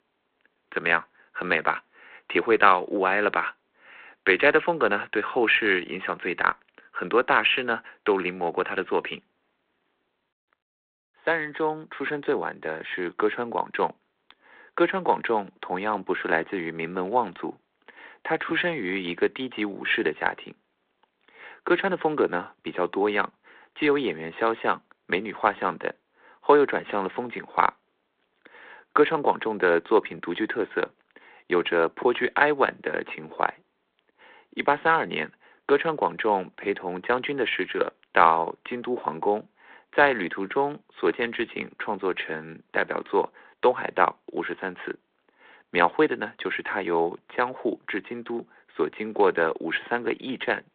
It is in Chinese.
。怎么样，很美吧？体会到雾霭了吧？北斋的风格呢，对后世影响最大，很多大师呢都临摹过他的作品。三人中出生最晚的是歌川广重。歌川广重同样不是来自于名门望族，他出生于一个低级武士的家庭。歌川的风格呢比较多样，既有演员肖像、美女画像等，后又转向了风景画。歌川广重的作品独具特色，有着颇具哀婉的情怀。一八三二年，歌川广重陪同将军的使者到京都皇宫，在旅途中所见之景，创作成代表作《东海道五十三次》，描绘的呢就是他由江户至京都。所经过的五十三个驿站